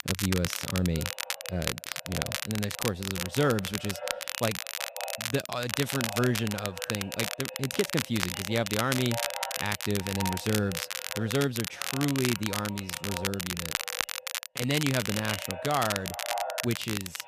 of the U.S. Army, uh, you know. And then there's of course there's the Reserves, which is like the, a different version of thing. Like the, it gets confusing because you have the Army active and then reserves the reserves are truly the army's reserve unit and then you have the national guard which is